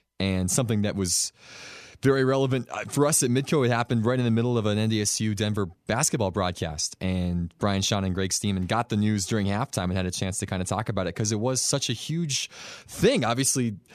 and something that was. Very relevant for us at Midco. It happened right in the middle of an NDSU Denver basketball broadcast. And Brian Sean and Greg Steeman got the news during halftime and had a chance to kind of talk about it because it was such a huge thing. Obviously,